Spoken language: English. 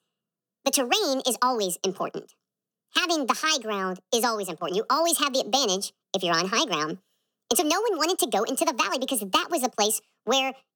the terrain is always important. Having the high ground is always important. You always have the advantage if you're on high ground. And so no one wanted to go into the valley because that was the place where